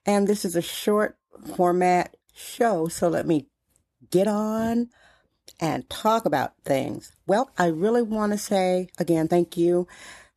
And this is a short format show. So let me get on and talk about things. Well, I really want to say again, thank you.